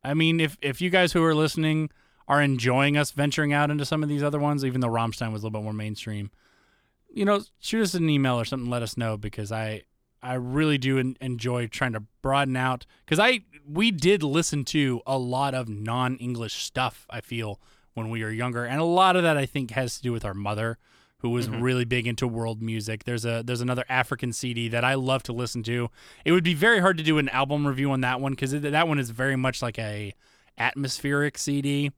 I mean, if, if you guys who are listening are enjoying us venturing out into some of these other ones, even though Rammstein was a little bit more mainstream, you know, shoot us an email or something. And let us know because I I really do an- enjoy trying to broaden out. Because I we did listen to a lot of non English stuff. I feel. When we were younger, and a lot of that I think has to do with our mother, who was mm-hmm. really big into world music. There's a there's another African CD that I love to listen to. It would be very hard to do an album review on that one because that one is very much like a atmospheric CD,